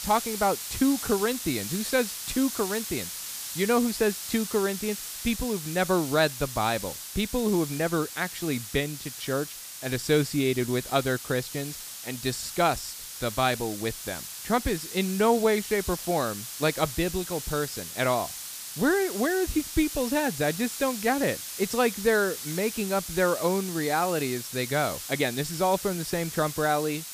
talking about two Corinthians. Who says two Corinthians? You know who says two Corinthians? People who've never read the Bible, people who have never actually been to church and associated with other Christians and discussed the Bible with them. Trump is in no way, shape, or form like a biblical person at all. Where, where are these people's heads? I just don't get it. It's like they're making up their own reality as they go. Again, this is all from the same Trump rally,